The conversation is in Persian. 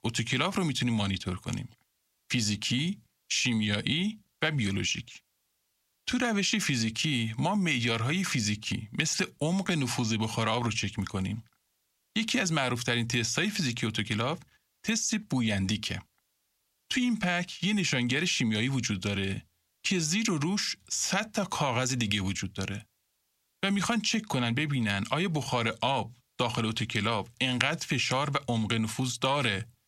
اوتوکلاف رو میتونیم مانیتور کنیم. فیزیکی، شیمیایی و بیولوژیک. تو روشی فیزیکی ما میارهایی فیزیکی مثل عمق نفوذ بخار آب رو چک میکنیم. یکی از معروفترین تست های فیزیکی اوتوکلاف تست بویندیکه. تو این پک یه نشانگر شیمیایی وجود داره که زیر و روش 100 تا کاغذ دیگه وجود داره و میخوان چک کنن ببینن آیا بخار آب داخل کلاب اینقدر فشار و عمق نفوذ داره